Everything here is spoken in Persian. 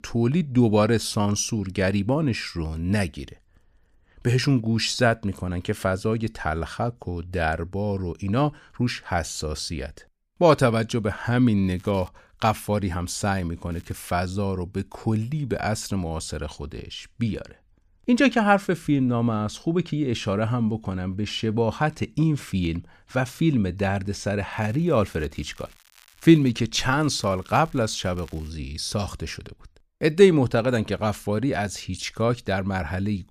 تولید دوباره سانسور گریبانش رو نگیره بهشون گوش زد میکنن که فضای تلخک و دربار و اینا روش حساسیت با توجه به همین نگاه قفاری هم سعی میکنه که فضا رو به کلی به اصر معاصر خودش بیاره اینجا که حرف فیلم نامه است خوبه که یه اشاره هم بکنم به شباهت این فیلم و فیلم دردسر هری آلفرد هیچکاک فیلمی که چند سال قبل از شب قوزی ساخته شده بود ادهی معتقدن که قفاری از هیچکاک در مرحله